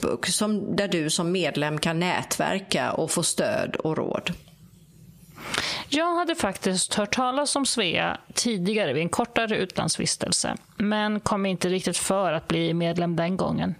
som, där du som medlem kan nätverka och få stöd och råd. Jag hade faktiskt hört talas om Svea tidigare vid en kortare utlandsvistelse men kom inte riktigt för att bli medlem den gången.